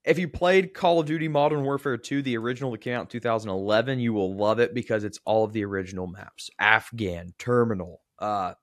if you played Call of Duty Modern Warfare 2, the original that came out in 2011, you will love it because it's all of the original maps. Afghan, terminal, uh,